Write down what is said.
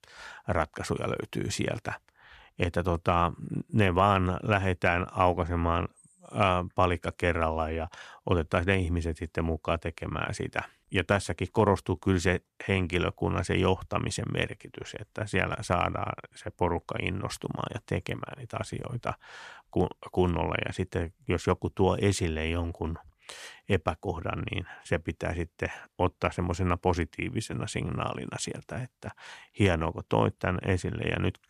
ratkaisuja löytyy sieltä. Että tota, ne vaan lähdetään aukasemaan palikka kerralla ja otetaan ne ihmiset sitten mukaan tekemään sitä. Ja tässäkin korostuu kyllä se henkilökunnan, se johtamisen merkitys, että siellä saadaan se porukka innostumaan ja tekemään niitä asioita kunnolla. Ja sitten jos joku tuo esille jonkun epäkohdan, niin se pitää sitten ottaa semmoisena positiivisena signaalina sieltä, että hieno kun toi tämän esille ja nyt